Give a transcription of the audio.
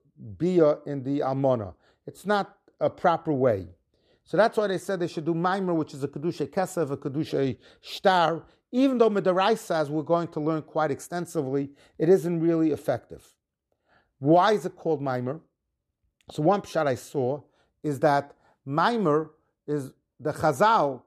Biya in the Amona. It's not a proper way. So that's why they said they should do mimer, which is a kedusha Kesev, a kedusha shtar. Even though midarai says we're going to learn quite extensively, it isn't really effective. Why is it called mimer? So one pshat I saw is that mimer is the Chazal.